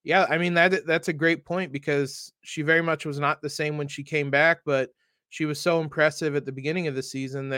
yeah, I mean that that's a great point because she very much was not the same when she came back. But she was so impressive at the beginning of the season